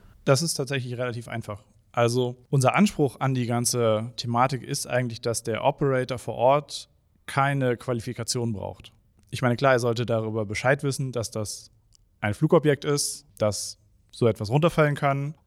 Das ist tatsächlich relativ einfach. Also, unser Anspruch an die ganze Thematik ist eigentlich, dass der Operator vor Ort keine Qualifikation braucht. Ich meine, klar, er sollte darüber Bescheid wissen, dass das ein Flugobjekt ist, dass so etwas runterfallen kann